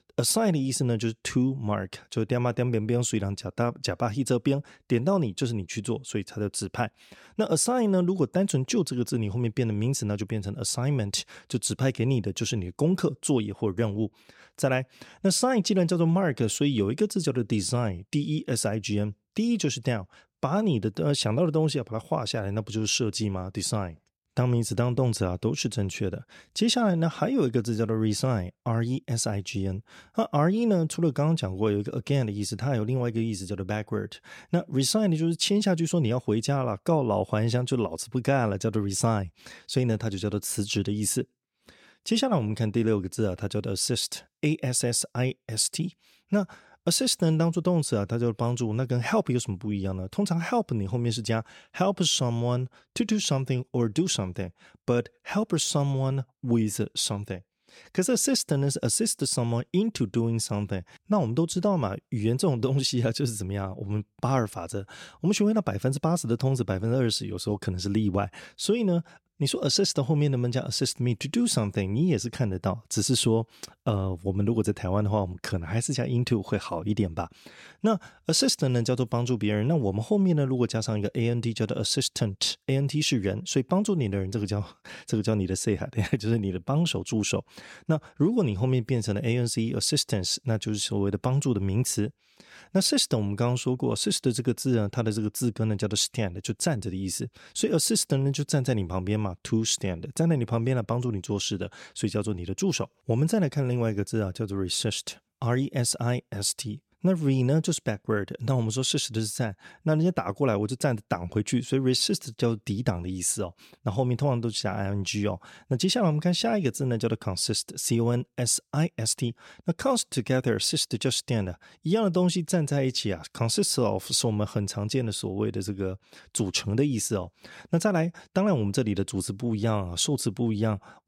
Assign 的意思呢，就是 to mark，就点嘛点边边，所以让假假爸他这边点到你，就是你去做，所以它叫指派。那 assign 呢，如果单纯就这个字，你后面变的名词，那就变成 assignment，就指派给你的就是你的功课、作业或任务。再来，那 sign 既然叫做 mark，所以有一个字叫做 design，d D-E-S-I-G-N, e D-E s i g n，d 就是 down，把你的呃想到的东西要把它画下来，那不就是设计吗？design。当名词、当动词啊，都是正确的。接下来呢，还有一个字叫做 resign，R E S I G N。那 R E 呢，除了刚刚讲过有一个 again 的意思，它还有另外一个意思叫做 backward。那 resign 呢就是签下就说你要回家了，告老还乡，就老子不干了，叫做 resign。所以呢，它就叫做辞职的意思。接下来我们看第六个字啊，它叫做 assist，A S S I S T。那 assist t 当做动词啊，它就帮助。那跟 help 有什么不一样呢？通常 help 你后面是加 help someone to do something or do something，but help someone with something。可是 assist a n t 是 assist someone into doing something。那我们都知道嘛，语言这种东西啊，就是怎么样？我们八二法则，我们学会那百分之八十的通则，百分之二十有时候可能是例外。所以呢？你说 assist 后面能不能加 assist me to do something？你也是看得到，只是说，呃，我们如果在台湾的话，我们可能还是加 into 会好一点吧。那 assistant 呢，叫做帮助别人。那我们后面呢，如果加上一个 a n D 叫做 assistant，a n t 是人，所以帮助你的人，这个叫这个叫你的 say h 就是你的帮手助手。那如果你后面变成了 a n c assistance，那就是所谓的帮助的名词。那 system 我们刚刚说过，assist 这个字呢，它的这个字根呢叫做 stand，就站着的意思。所以 assistant 呢，就站在你旁边嘛。t o stand 站在你旁边来帮助你做事的，所以叫做你的助手。我们再来看另外一个字啊，叫做 resist，R-E-S-I-S-T R-E-S-I-S-T。那 re 呢就是 backward。那我们说事实的是站，那人家打过来我就站着挡回去，所以 resist 叫抵挡的意思哦。那后面通常都是加 ing 哦。那接下来我们看下一个字呢，叫做 consist，c o n s i s t。那 cons together，sist stand 一样的东西站在一起啊。consist of 是我们很常见的所谓的这个组成的意思哦。那再来，当然我们这里的组词不一样、啊，数词不一样